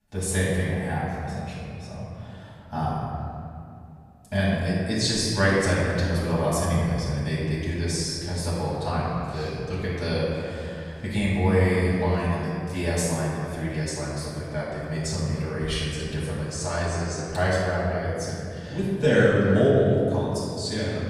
the same thing I have essentially so um, and it it's just right inside Nintendo's wheelhouse anyways I mean they they do this kind of stuff all the time the look at the the game boy line and the ds line and the 3ds line and stuff like that they've made so many iterations and different like sizes and price brackets and with their mobile consoles yeah,